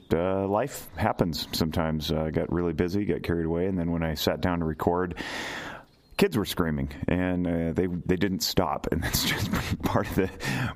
uh life happens sometimes uh I got really busy got carried away and then when I sat down to record, kids were screaming and uh, they they didn't stop and that's just part of the